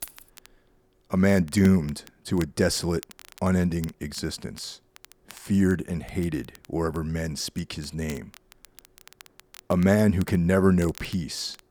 a man doomed to a desolate unending existence feared and hated wherever men speak his name. A man who can never know peace,